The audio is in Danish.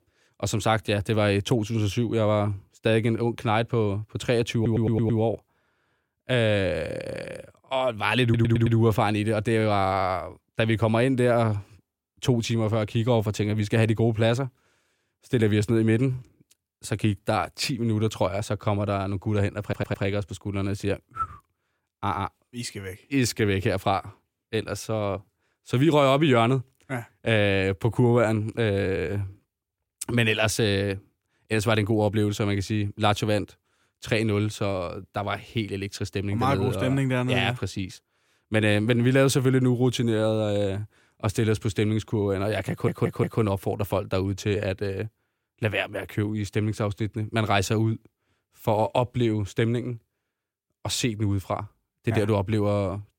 og som sagt, ja, det var i 2007. Jeg var stadig en ung knight på, på 23 år. og var lidt uerfaren i det. Og det var, da vi kommer ind der to timer før kigger over og tænker, at vi skal have de gode pladser stiller vi os ned i midten. Så gik der 10 minutter, tror jeg, så kommer der nogle gutter hen og prikker os på skuldrene og siger, ah, ah, I skal væk. I skal væk herfra. Ellers så... Så vi røg op i hjørnet ja. øh, på kurven, øh, men ellers, øh, ellers, var det en god oplevelse, man kan sige. Lazio vandt 3-0, så der var helt elektrisk stemning. Og meget dernede, god stemning og, dernede. Og, Ja, præcis. Men, øh, men vi laver selvfølgelig nu rutineret og øh, stille os på stemningskurven, og jeg kan kun opfordre folk derude til, at... Øh, Lad være med at købe i stemningsafsnittene. Man rejser ud for at opleve stemningen og se den udefra. Det er ja. der, du oplever